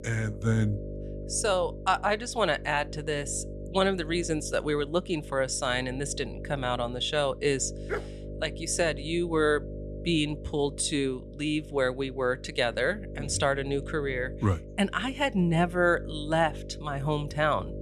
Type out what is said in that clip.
And then so I just want to add to this one of the reasons that we were looking for a sign, and this didn't come out on the show, is like you said, you were being pulled to leave where we were together and mm-hmm. start a new career. Right. And I had never left my hometown.